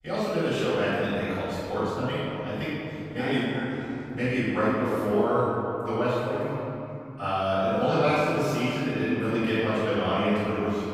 He also did a show back in the day called Sports Night. I think maybe I haven't heard of that. Maybe right before The West Wing. Uh, it only lasted a season. It didn't really get much of an audience, but it was